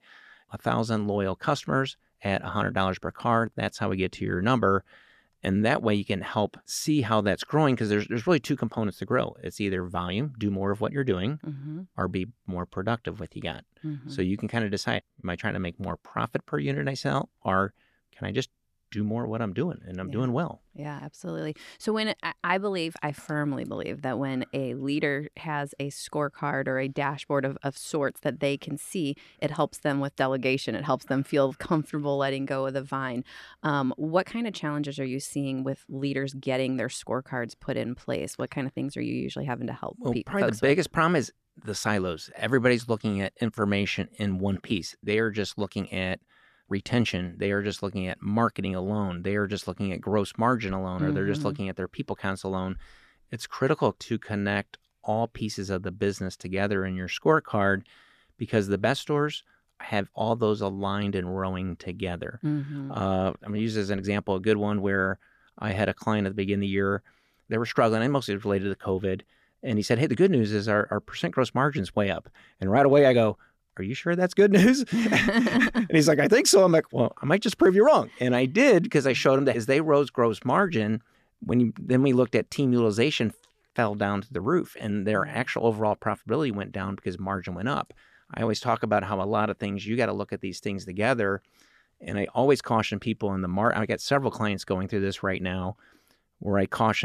a 1,000 loyal customers at $100 per car. That's how we get to your number. And that way you can help see how that's growing because there's, there's really two components to grow. It's either volume, do more of what you're doing, mm-hmm. or be more productive with what you got. Mm-hmm. So you can kind of decide am I trying to make more profit per unit I sell, or can I just? do more what i'm doing and i'm yeah. doing well yeah absolutely so when i believe i firmly believe that when a leader has a scorecard or a dashboard of, of sorts that they can see it helps them with delegation it helps them feel comfortable letting go of the vine um, what kind of challenges are you seeing with leaders getting their scorecards put in place what kind of things are you usually having to help well, probably the with? biggest problem is the silos everybody's looking at information in one piece they are just looking at retention they are just looking at marketing alone they are just looking at gross margin alone or mm-hmm. they're just looking at their people counts alone it's critical to connect all pieces of the business together in your scorecard because the best stores have all those aligned and rowing together mm-hmm. uh, i'm going to use as an example a good one where i had a client at the beginning of the year they were struggling and mostly related to covid and he said hey the good news is our, our percent gross margins way up and right away i go are you sure that's good news? and he's like, I think so. I'm like, Well, I might just prove you wrong, and I did because I showed him that as they rose gross margin, when you, then we looked at team utilization, f- fell down to the roof, and their actual overall profitability went down because margin went up. I always talk about how a lot of things you got to look at these things together, and I always caution people in the market. I got several clients going through this right now, where I